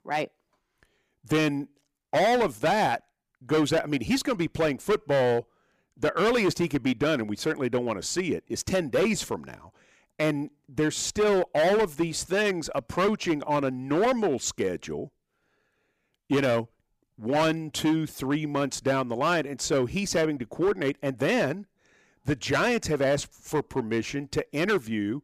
right? then all of that goes out. i mean, he's going to be playing football. The earliest he could be done, and we certainly don't want to see it, is 10 days from now. And there's still all of these things approaching on a normal schedule, you know, one, two, three months down the line. And so he's having to coordinate. And then the Giants have asked for permission to interview